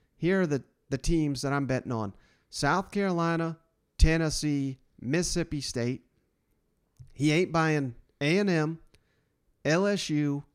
here are the, the teams that I'm betting on: South Carolina, Tennessee, Mississippi State. He ain't buying A&M, LSU,